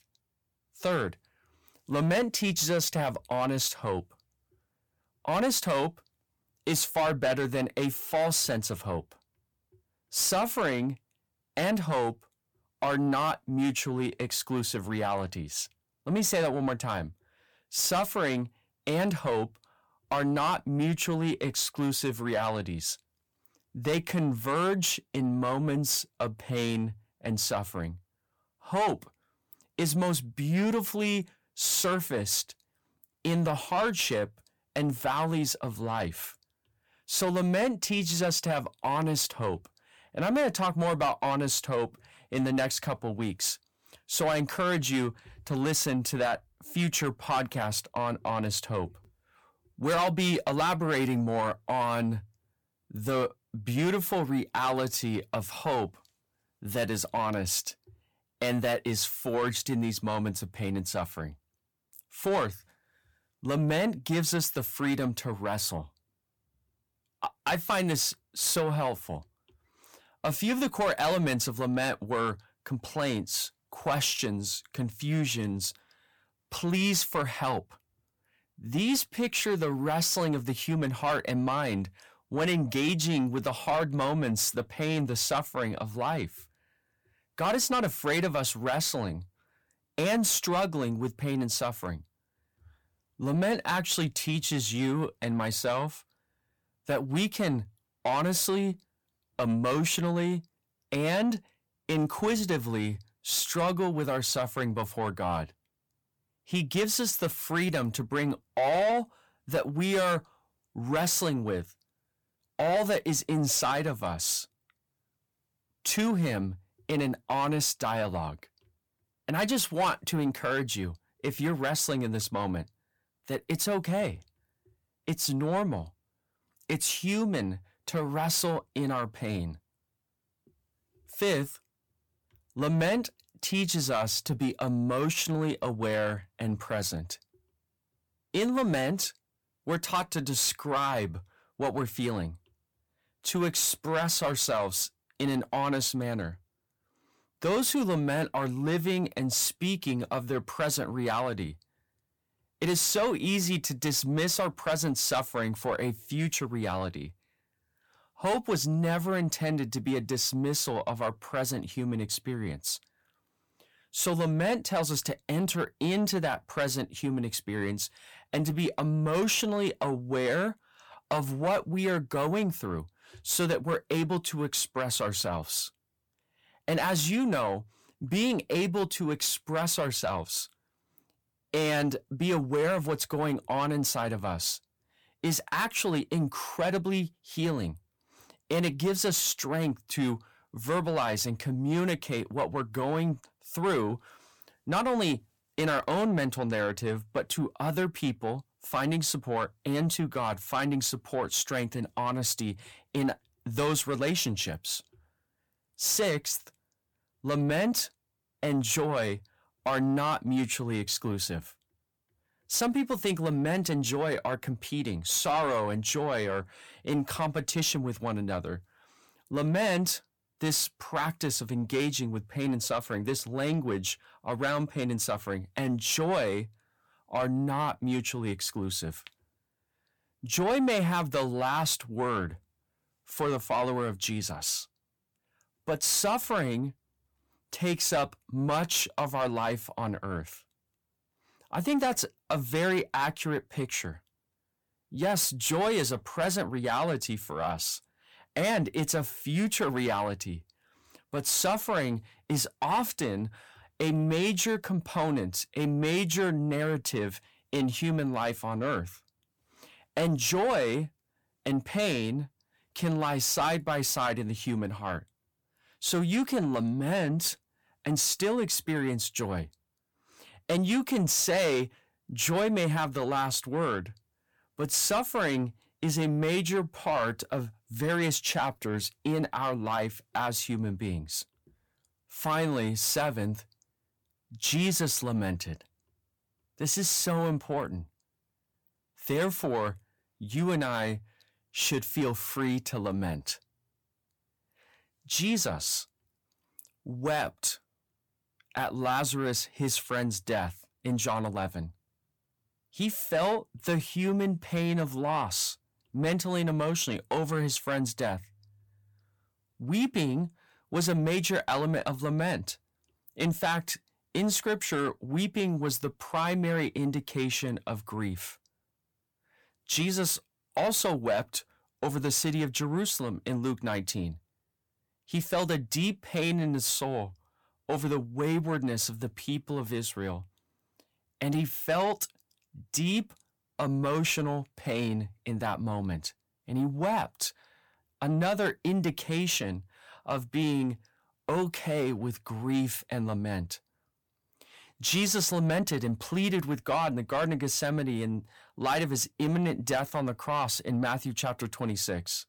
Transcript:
Third, Lament teaches us to have honest hope. Honest hope is far better than a false sense of hope. Suffering and hope are not mutually exclusive realities. Let me say that one more time. Suffering and hope are not mutually exclusive realities, they converge in moments of pain and suffering. Hope is most beautifully surfaced in the hardship and valleys of life so lament teaches us to have honest hope and i'm going to talk more about honest hope in the next couple of weeks so i encourage you to listen to that future podcast on honest hope where i'll be elaborating more on the beautiful reality of hope that is honest and that is forged in these moments of pain and suffering Fourth, lament gives us the freedom to wrestle. I find this so helpful. A few of the core elements of lament were complaints, questions, confusions, pleas for help. These picture the wrestling of the human heart and mind when engaging with the hard moments, the pain, the suffering of life. God is not afraid of us wrestling. And struggling with pain and suffering. Lament actually teaches you and myself that we can honestly, emotionally, and inquisitively struggle with our suffering before God. He gives us the freedom to bring all that we are wrestling with, all that is inside of us, to Him in an honest dialogue. And I just want to encourage you, if you're wrestling in this moment, that it's okay. It's normal. It's human to wrestle in our pain. Fifth, lament teaches us to be emotionally aware and present. In lament, we're taught to describe what we're feeling, to express ourselves in an honest manner. Those who lament are living and speaking of their present reality. It is so easy to dismiss our present suffering for a future reality. Hope was never intended to be a dismissal of our present human experience. So, lament tells us to enter into that present human experience and to be emotionally aware of what we are going through so that we're able to express ourselves. And as you know, being able to express ourselves and be aware of what's going on inside of us is actually incredibly healing. And it gives us strength to verbalize and communicate what we're going through, not only in our own mental narrative, but to other people finding support and to God finding support, strength, and honesty in those relationships. Sixth, Lament and joy are not mutually exclusive. Some people think lament and joy are competing. Sorrow and joy are in competition with one another. Lament, this practice of engaging with pain and suffering, this language around pain and suffering, and joy are not mutually exclusive. Joy may have the last word for the follower of Jesus, but suffering. Takes up much of our life on earth. I think that's a very accurate picture. Yes, joy is a present reality for us and it's a future reality, but suffering is often a major component, a major narrative in human life on earth. And joy and pain can lie side by side in the human heart. So you can lament. And still experience joy. And you can say joy may have the last word, but suffering is a major part of various chapters in our life as human beings. Finally, seventh, Jesus lamented. This is so important. Therefore, you and I should feel free to lament. Jesus wept. At Lazarus, his friend's death, in John 11. He felt the human pain of loss, mentally and emotionally, over his friend's death. Weeping was a major element of lament. In fact, in Scripture, weeping was the primary indication of grief. Jesus also wept over the city of Jerusalem in Luke 19. He felt a deep pain in his soul. Over the waywardness of the people of Israel. And he felt deep emotional pain in that moment. And he wept, another indication of being okay with grief and lament. Jesus lamented and pleaded with God in the Garden of Gethsemane in light of his imminent death on the cross in Matthew chapter 26.